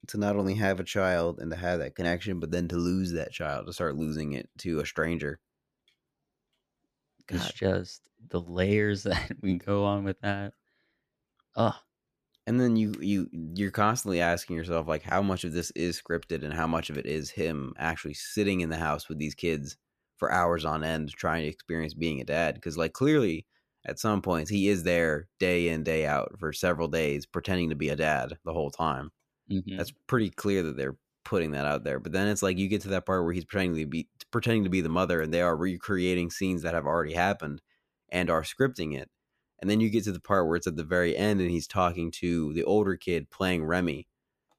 to not only have a child and to have that connection but then to lose that child to start losing it to a stranger God. it's just the layers that we go on with that oh and then you you you're constantly asking yourself like how much of this is scripted and how much of it is him actually sitting in the house with these kids for hours on end trying to experience being a dad because like clearly at some points, he is there day in, day out for several days, pretending to be a dad the whole time. Mm-hmm. That's pretty clear that they're putting that out there. But then it's like you get to that part where he's pretending to, be, pretending to be the mother and they are recreating scenes that have already happened and are scripting it. And then you get to the part where it's at the very end and he's talking to the older kid playing Remy